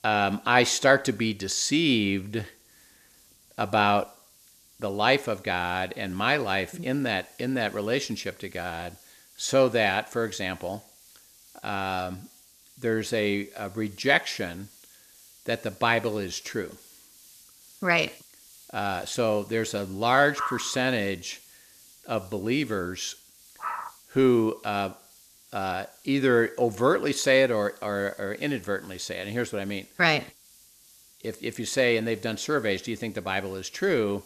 um, I start to be deceived about the life of God and my life in that in that relationship to God, so that for example, um, there's a, a rejection that the Bible is true. Right. Uh, so there's a large percentage of believers. Who uh, uh, either overtly say it or, or, or inadvertently say it. And here's what I mean. Right. If, if you say, and they've done surveys, do you think the Bible is true?